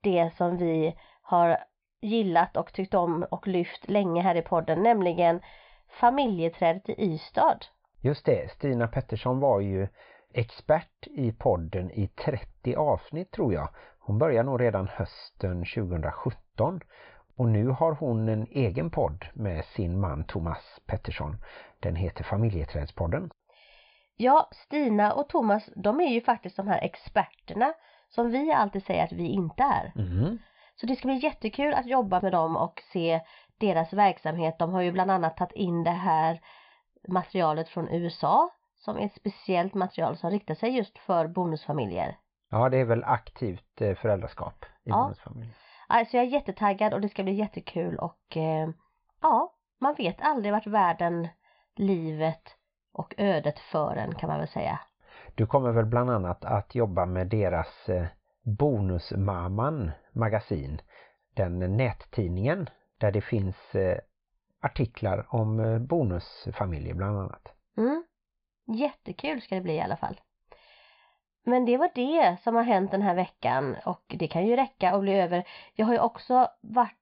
det som vi har gillat och tyckt om och lyft länge här i podden, nämligen familjeträdet i Ystad. Just det, Stina Pettersson var ju expert i podden i 30 avsnitt tror jag. Hon började nog redan hösten 2017. Och nu har hon en egen podd med sin man Thomas Pettersson. Den heter Familjeträdspodden. Ja, Stina och Thomas, de är ju faktiskt de här experterna som vi alltid säger att vi inte är. Mm. Så det ska bli jättekul att jobba med dem och se deras verksamhet. De har ju bland annat tagit in det här materialet från USA som är ett speciellt material som riktar sig just för bonusfamiljer. Ja, det är väl aktivt föräldraskap. Ja, så alltså, jag är jättetaggad och det ska bli jättekul och eh, ja, man vet aldrig vart världen, livet och ödet för en kan man väl säga. Du kommer väl bland annat att jobba med deras bonusmaman magasin, den nättidningen där det finns artiklar om bonusfamiljer bland annat. Mm. Jättekul ska det bli i alla fall. Men det var det som har hänt den här veckan och det kan ju räcka och bli över. Jag har ju också varit